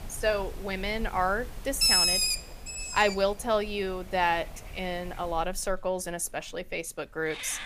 So women are discounted. I will tell you that in a lot of circles, and especially Facebook groups,